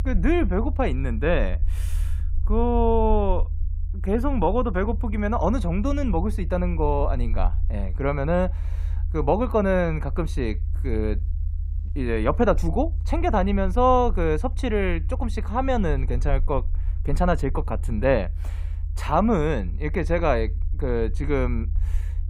늘 배고파 있는데, 그, 계속 먹어도 배고프기면 어느 정도는 먹을 수 있다는 거 아닌가. 예, 그러면은, 그, 먹을 거는 가끔씩, 그, 이제 옆에다 두고 챙겨 다니면서 그 섭취를 조금씩 하면은 괜찮을 것, 괜찮아질 것 같은데, 잠은, 이렇게 제가, 그, 지금,